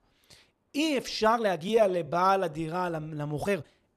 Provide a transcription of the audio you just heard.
אי אפשר להגיע לבעל הדירה, למוכר,